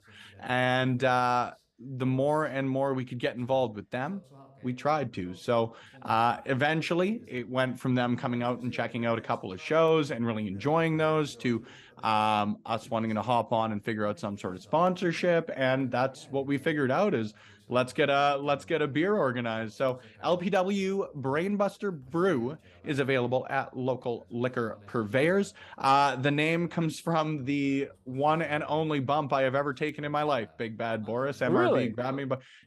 And, uh, the more and more we could get involved with them we tried to so uh, eventually it went from them coming out and checking out a couple of shows and really enjoying those to um, us wanting to hop on and figure out some sort of sponsorship and that's what we figured out is Let's get a let's get a beer organized. So LPW Brainbuster Brew is available at local liquor purveyors. Uh, the name comes from the one and only bump I have ever taken in my life. Big Bad Boris, mrb really? me by,